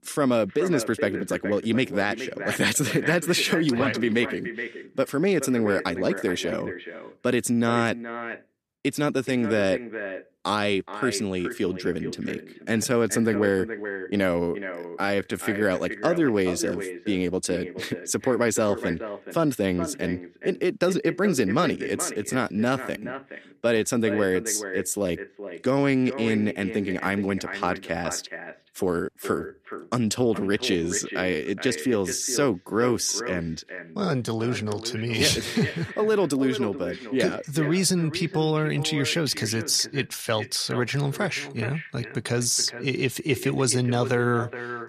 from a business perspective, it's like, well, you make that show, like that's the, that's the show you want right. to be making. But for me, it's something where I like their show, but it's not—it's not the thing that I personally feel driven to make. And so it's something where you know I have to figure out like other ways of being able to support myself and fund things. And it, it does—it brings in money. It's—it's it's not nothing, but it's something where it's—it's it's like going in and thinking I'm going to podcast for for untold riches. I—it just feels so gross and. Well, and delusional to me. yeah, a little delusional, but yeah. The reason people are into your shows, is cause it's, it felt original and fresh, you know, like because if, if it was another,